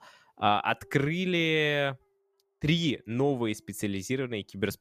открыли три новые специализированные